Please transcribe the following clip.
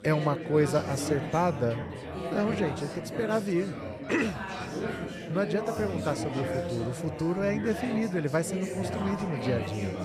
é uma coisa acertada? Não, gente, ele tem que esperar vir. Não adianta perguntar sobre o futuro. O futuro é indefinido, ele vai sendo construído no dia a dia.